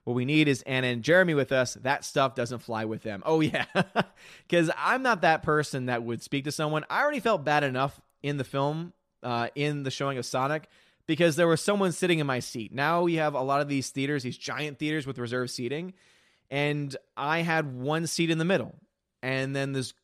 What we need is Anna and Jeremy with us. That stuff doesn't fly with them. Oh, yeah. Because I'm not that person that would speak to someone. I already felt bad enough in the film, uh, in the showing of Sonic, because there was someone sitting in my seat. Now we have a lot of these theaters, these giant theaters with reserved seating. And I had one seat in the middle. And then this